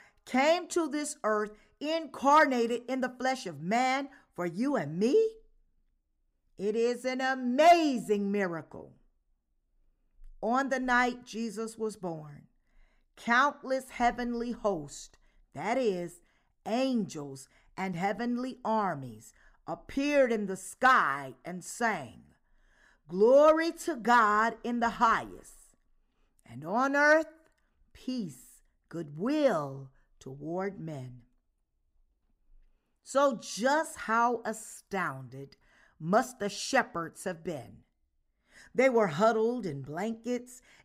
came to this earth, incarnated in the flesh of man for you and me? It is an amazing miracle. On the night Jesus was born, countless heavenly hosts, that is, angels and heavenly armies, appeared in the sky and sang. Glory to God in the highest, and on earth, peace, goodwill toward men. So, just how astounded must the shepherds have been? They were huddled in blankets